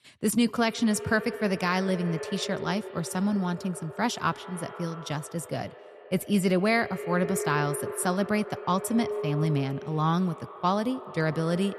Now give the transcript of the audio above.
This new collection is perfect for the guy living the t-shirt life or someone wanting some fresh options that feel just as good. It's easy to wear, affordable styles that celebrate the ultimate family man, along with the quality, durability,